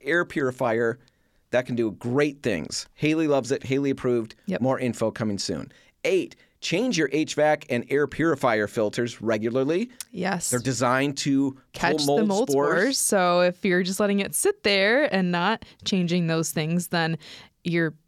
air purifier that can do great things. Haley loves it. Haley approved. Yep. More info coming soon. Eight, change your HVAC and air purifier filters regularly. Yes, they're designed to catch pull mold the mold spores. spores. So if you're just letting it sit there and not changing those things, then you're